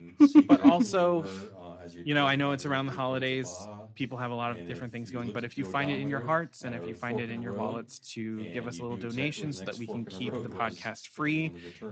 but also You know, I know it's around the holidays. People have a lot of different things going, but if you find it in your hearts and if you find it in your wallets to give us a little donation so that we can keep the podcast free